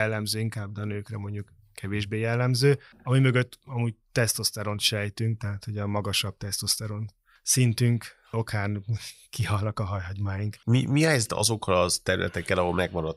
inkább de a nőkre mondjuk kevésbé jellemző, ami mögött amúgy tesztoszteront sejtünk, tehát hogy a magasabb tesztoszteront szintünk okán kihallak a hajhagymáink. Mi, mi a helyzet azokra az területekkel, ahol